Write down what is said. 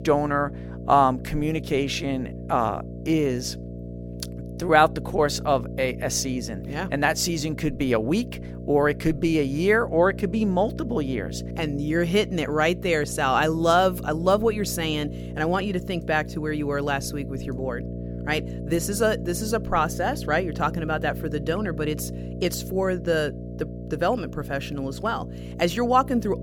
donor um, communication uh, is throughout the course of a, a season, yeah. and that season could be a week, or it could be a year, or it could be multiple years. And you're hitting it right there, Sal. I love, I love what you're saying, and I want you to think back to where you were last week with your board, right? This is a, this is a process, right? You're talking about that for the donor, but it's, it's for the the development professional as well. As you're walking through